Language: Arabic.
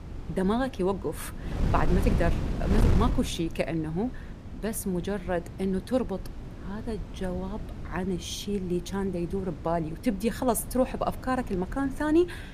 دماغك يوقف بعد ما تقدر ماكو شيء كانه بس مجرد انه تربط هذا الجواب عن الشيء اللي كان يدور ببالي وتبدي خلص تروح بافكارك لمكان ثاني